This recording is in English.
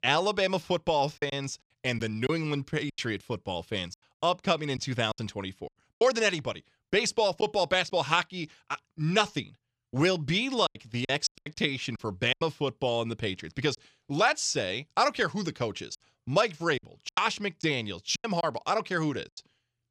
Alabama football fans and the New England Patriot football fans upcoming in 2024. More than anybody baseball, football, basketball, hockey, nothing will be like the expectation for Bama football and the Patriots. Because let's say, I don't care who the coach is, Mike Vrabel, Josh McDaniels, Jim Harbaugh, I don't care who it is.